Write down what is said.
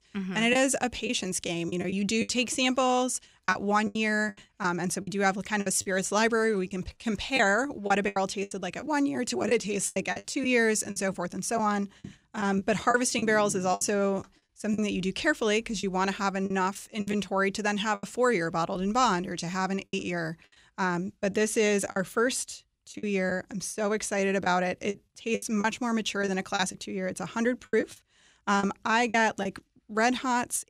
and it is a patience game. You know, you do take samples at one year, um, and so we do have a kind of a spirits library. where We can p- compare what a barrel tasted like at one year to what it tastes like at two years, and so forth and so on. Um, but harvesting barrels is also something that you do carefully because you want to have enough inventory to then have a four year bottled in bond or to have an eight year. Um, but this is our first. Two year. I'm so excited about it. It tastes much more mature than a classic two year. It's 100 proof. Um, I got like red hots